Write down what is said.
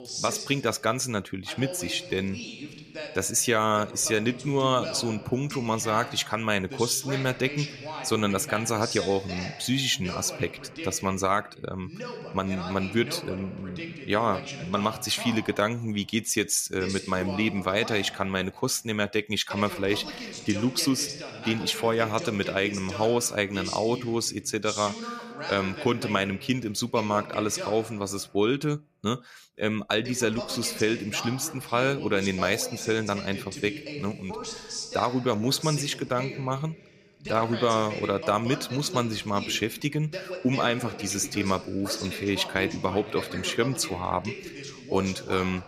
was bringt das Ganze natürlich mit sich? Denn das ist ja, ist ja nicht nur so ein Punkt, wo man sagt, ich kann meine Kosten nicht mehr decken, sondern das Ganze hat ja auch einen psychischen Aspekt, dass man sagt, ähm, man, man wird ähm, ja man macht sich viele Gedanken wie geht's jetzt äh, mit meinem Leben weiter ich kann meine Kosten nicht mehr decken ich kann mir vielleicht den Luxus den ich vorher hatte mit eigenem Haus eigenen Autos etc ähm, konnte meinem Kind im Supermarkt alles kaufen was es wollte ne? ähm, all dieser Luxus fällt im schlimmsten Fall oder in den meisten Fällen dann einfach weg ne? und darüber muss man sich Gedanken machen Darüber oder damit muss man sich mal beschäftigen, um einfach dieses Thema Berufsunfähigkeit überhaupt auf dem Schirm zu haben. Und ähm,